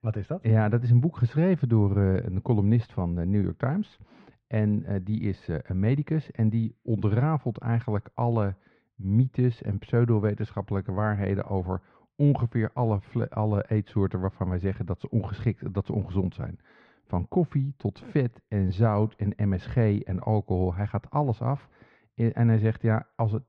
Wat is dat? Ja, dat is een boek geschreven door uh, een columnist van de New York Times... En uh, die is uh, een medicus en die ontrafelt eigenlijk alle mythes en pseudowetenschappelijke waarheden over ongeveer alle, alle eetsoorten waarvan wij zeggen dat ze, ongeschikt, dat ze ongezond zijn. Van koffie tot vet en zout en MSG en alcohol. Hij gaat alles af en, en hij zegt ja, als het,